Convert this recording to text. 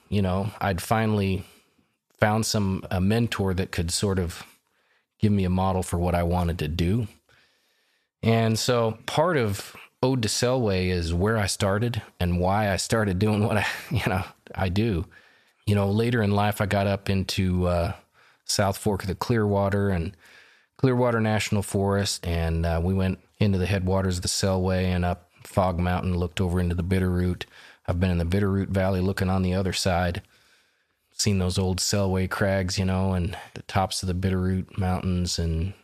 you know I'd finally. Found some a mentor that could sort of give me a model for what I wanted to do, and so part of ode to Selway is where I started and why I started doing what I you know I do. You know later in life I got up into uh, South Fork of the Clearwater and Clearwater National Forest, and uh, we went into the headwaters of the Selway and up Fog Mountain, looked over into the Bitterroot. I've been in the Bitterroot Valley looking on the other side. Seen those old Selway Crags, you know, and the tops of the Bitterroot Mountains, and